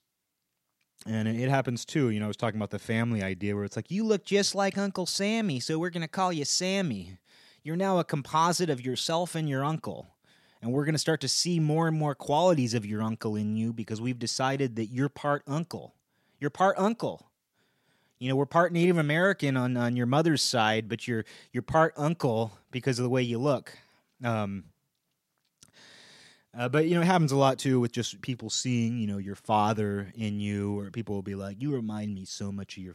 And it happens too. You know, I was talking about the family idea where it's like, you look just like Uncle Sammy, so we're going to call you Sammy. You're now a composite of yourself and your uncle. And we're going to start to see more and more qualities of your uncle in you because we've decided that you're part uncle. You're part uncle. You know, we're part Native American on, on your mother's side, but you're, you're part uncle because of the way you look. Um, uh, but you know it happens a lot too with just people seeing you know your father in you or people will be like you remind me so much of